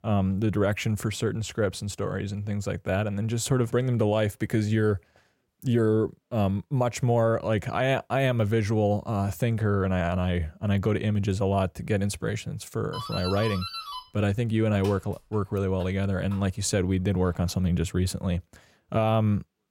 um, the direction for certain scripts and stories and things like that, and then just sort of bring them to life because you're you're um, much more like I I am a visual uh, thinker, and I and I and I go to images a lot to get inspirations for for my writing. But I think you and I work work really well together, and like you said, we did work on something just recently. Um,